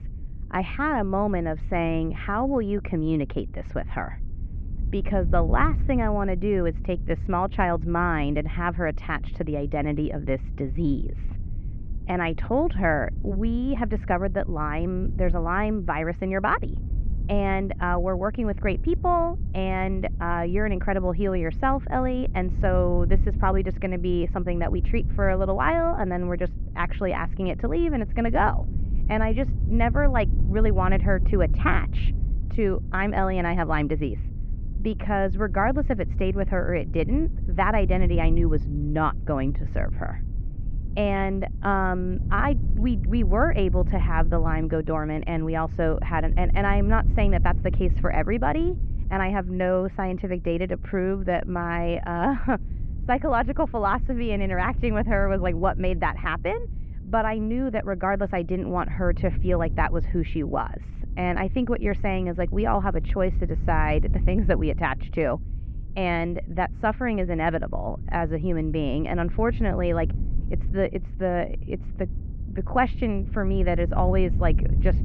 I had a moment of saying, How will you communicate this with her? Because the last thing I want to do is take this small child's mind and have her attached to the identity of this disease. And I told her we have discovered that Lyme, there's a Lyme virus in your body, and uh, we're working with great people, and uh, you're an incredible healer yourself, Ellie. And so this is probably just going to be something that we treat for a little while, and then we're just actually asking it to leave, and it's going to go. And I just never like really wanted her to attach to I'm Ellie and I have Lyme disease because regardless if it stayed with her or it didn't that identity i knew was not going to serve her and um i we we were able to have the lime go dormant and we also had an and, and i'm not saying that that's the case for everybody and i have no scientific data to prove that my uh psychological philosophy and in interacting with her was like what made that happen but i knew that regardless i didn't want her to feel like that was who she was and i think what you're saying is like we all have a choice to decide the things that we attach to and that suffering is inevitable as a human being and unfortunately like it's the it's the it's the the question for me that is always like just